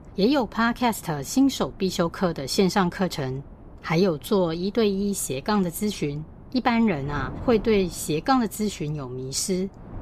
也有 Podcast 新手必修课的线上课程，还有做一对一斜杠的咨询。一般人啊，会对斜杠的咨询有迷失